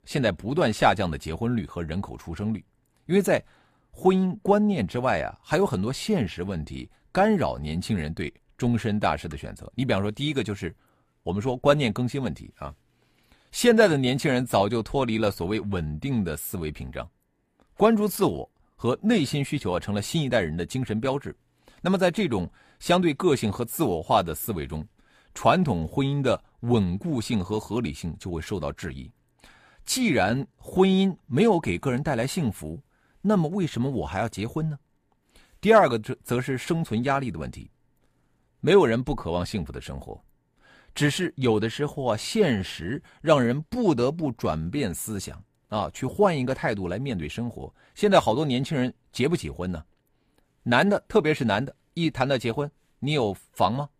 现在不断下降的结婚率和人口出生率，因为在婚姻观念之外啊，还有很多现实问题。干扰年轻人对终身大事的选择。你比方说，第一个就是我们说观念更新问题啊。现在的年轻人早就脱离了所谓稳定的思维屏障，关注自我和内心需求啊，成了新一代人的精神标志。那么，在这种相对个性和自我化的思维中，传统婚姻的稳固性和合理性就会受到质疑。既然婚姻没有给个人带来幸福，那么为什么我还要结婚呢？第二个则则是生存压力的问题，没有人不渴望幸福的生活，只是有的时候啊，现实让人不得不转变思想啊，去换一个态度来面对生活。现在好多年轻人结不起婚呢、啊，男的特别是男的，一谈到结婚，你有房吗